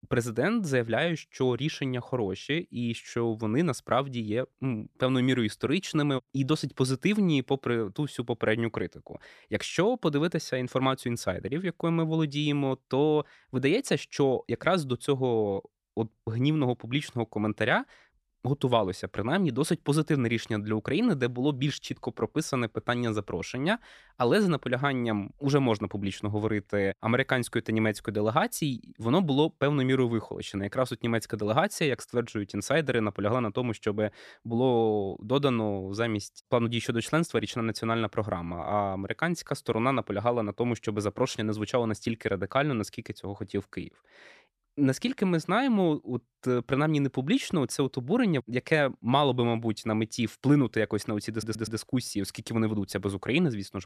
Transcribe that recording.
президент заявляє, що рішення хороші, і що вони насправді є певною мірою історичними і досить позитивні, попри ту всю попередню критику. Якщо подивитися інформацію інсайдерів, якою ми володіємо, то видається, що якраз до цього гнівного публічного коментаря. Готувалося принаймні досить позитивне рішення для України, де було більш чітко прописане питання запрошення, але з наполяганням уже можна публічно говорити американської та німецької делегації, воно було певною мірою вихолочено. Якраз от німецька делегація, як стверджують інсайдери, наполягла на тому, щоб було додано замість плану дій щодо членства річна національна програма. А американська сторона наполягала на тому, щоб запрошення не звучало настільки радикально, наскільки цього хотів Київ. Наскільки ми знаємо, от принаймні не публічно, це от обурення, яке мало би, мабуть, на меті вплинути якось на оці дискусії, оскільки вони ведуться без України, звісно ж,